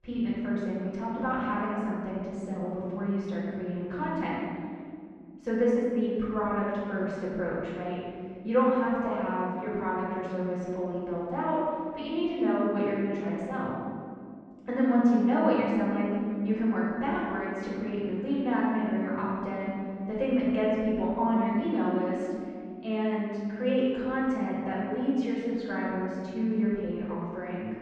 Pete McPherson, we talked about having something to sell before you start creating content. So, this is the product first approach, right? You don't have to have your product or service fully built out, but you need to know what you're going to try to sell. And then once you know what you're selling, you can work backwards to create your lead magnet or your opt-in, the thing that gets people on your email list, and create content that leads your subscribers to your paid offering.